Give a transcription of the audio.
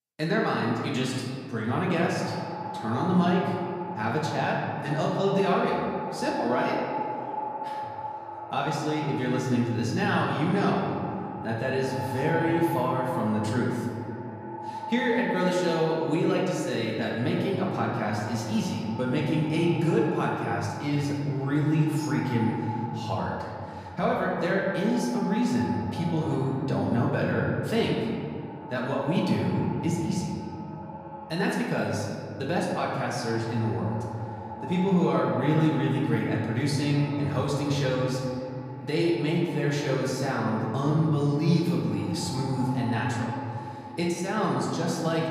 In their mind, you just bring on a guest, turn on the mic, have a chat, and upload the audio. Simple, right? Obviously, if you're listening to this now, you know that that is very far from the truth. Here at Grow the Show, we like to say that making a podcast is easy, but making a good podcast is really freaking hard. However, there is a reason people who don't know better think that what we do is easy. And that's because the best podcasters in the world, the people who are really, really great at producing and hosting shows, they make their shows sound unbelievably smooth and natural. It sounds just like